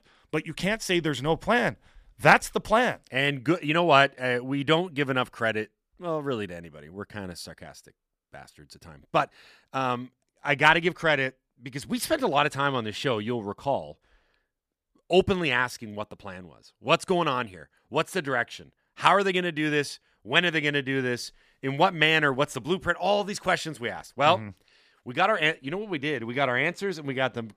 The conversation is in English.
but you can't say there's no plan. That's the plan. And good, you know what? Uh, we don't give enough credit. Well, really, to anybody, we're kind of sarcastic bastards of time but um, I got to give credit because we spent a lot of time on this show you'll recall openly asking what the plan was what's going on here what's the direction how are they going to do this when are they going to do this in what manner what's the blueprint all these questions we asked well mm-hmm. we got our you know what we did we got our answers and we got them